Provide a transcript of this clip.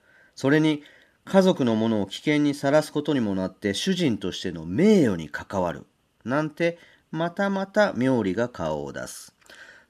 それに家族のものを危険にさらすことにもなって主人としての名誉に関わるなんてまたまた妙理が顔を出す